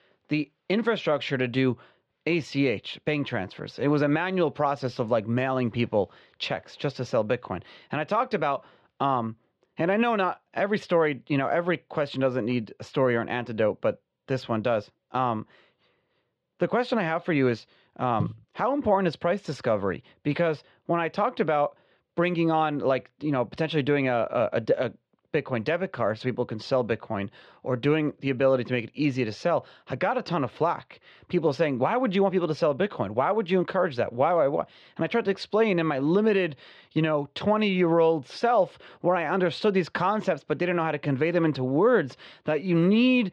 the infrastructure to do. ACH, paying transfers. It was a manual process of like mailing people checks just to sell Bitcoin. And I talked about, um, and I know not every story, you know, every question doesn't need a story or an antidote, but this one does. Um, the question I have for you is um, how important is price discovery? Because when I talked about bringing on, like, you know, potentially doing a, a, a, a Bitcoin debit card, so people can sell Bitcoin, or doing the ability to make it easy to sell. I got a ton of flack. People saying, "Why would you want people to sell Bitcoin? Why would you encourage that? Why, why?" why? And I tried to explain in my limited, you know, twenty-year-old self, where I understood these concepts, but didn't know how to convey them into words. That you need